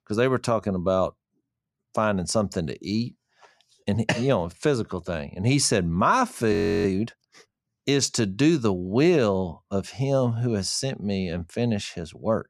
they were talking about finding something to eat and, you know, a physical thing. And he said, My food. Is to do the will of him who has sent me and finish his